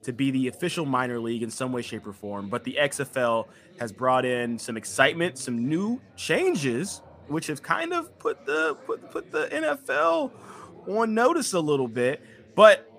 to be the official minor league in some way shape or form but the xfl has brought in some excitement some new changes which have kind of put the put, put the nfl on notice a little bit but